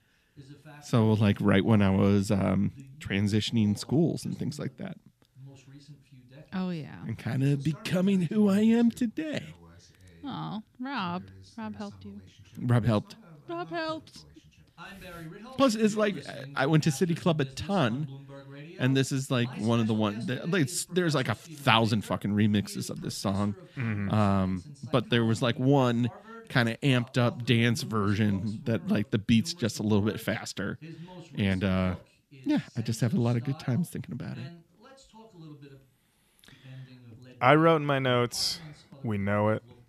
ninety eight. So like right when I was um transitioning schools and things like that. Oh yeah. And kind of becoming who I am today. Oh Rob. Rob helped you. Rob helped. Rob helped Plus, it's like, I went to City Club a ton, and this is like one of the ones, there's like a thousand fucking remixes of this song, mm-hmm. um, but there was like one kind of amped up dance version that like, the beat's just a little bit faster, and uh, yeah, I just have a lot of good times thinking about it. I wrote in my notes, we know it,